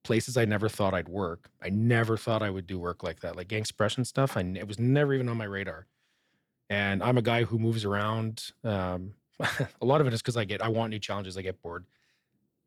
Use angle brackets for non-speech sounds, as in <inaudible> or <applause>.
places i never thought i'd work i never thought i would do work like that like gang suppression stuff i it was never even on my radar and i'm a guy who moves around um, <laughs> a lot of it is cuz i get i want new challenges i get bored